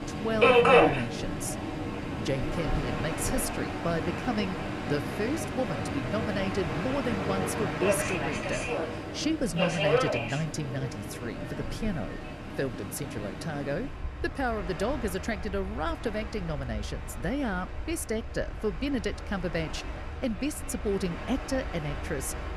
12 nominations. Jane Campion makes history by becoming the first woman to be nominated more than once for Best Director. She was nominated in 1993 for The Piano, filmed in Central Otago. The Power of the Dog has attracted a raft of acting nominations. They are Best Actor for Benedict Cumberbatch. And Best Supporting Actor and Actress